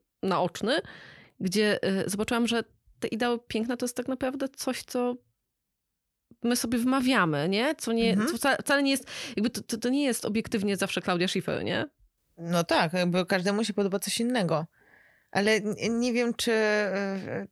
naoczny, gdzie y, zobaczyłam, że. Te ideały piękna to jest tak naprawdę coś, co my sobie wymawiamy, nie? Co, nie mm-hmm. co wcale nie jest. Jakby to, to, to nie jest obiektywnie zawsze Klaudia Schiffer, nie? No tak, bo każdemu się podoba coś innego. Ale nie wiem, czy